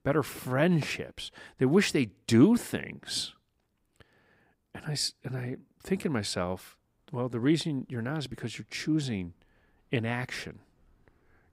better friendships. They wish they do things. And I and think to myself, well, the reason you're not is because you're choosing inaction,